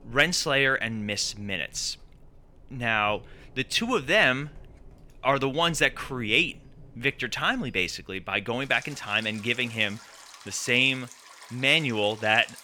ren and miss minutes now the two of them are the ones that create victor timely basically by going back in time and giving him the same manual that